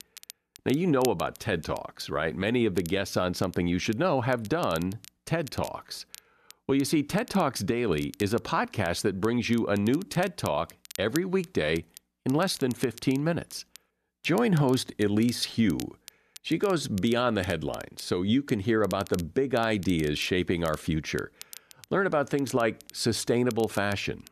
Now, you know about TED Talks, right? Many of the guests on Something You Should Know have done TED Talks. Well, you see, TED Talks Daily is a podcast that brings you a new TED Talk every weekday in less than 15 minutes. Join host Elise Hugh. She goes beyond the headlines so you can hear about the big ideas shaping our future. Learn about things like sustainable fashion,